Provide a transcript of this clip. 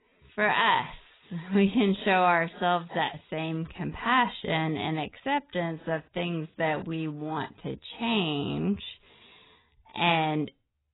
for us, we can show ourselves that same compassion and acceptance of things that we want to change, and